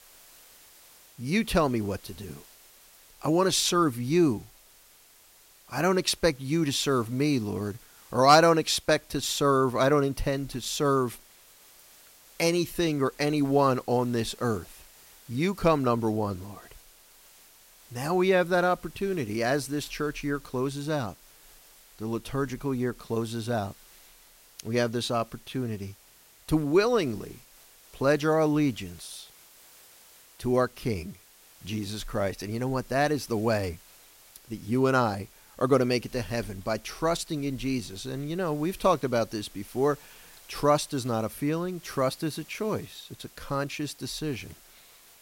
you tell me what to do. I want to serve you. I don't expect you to serve me, Lord, or I don't expect to serve, I don't intend to serve anything or anyone on this earth. You come number one, Lord. Now we have that opportunity as this church year closes out, the liturgical year closes out, we have this opportunity to willingly pledge our allegiance. To our King, Jesus Christ. And you know what? That is the way that you and I are going to make it to heaven by trusting in Jesus. And you know, we've talked about this before. Trust is not a feeling, trust is a choice, it's a conscious decision.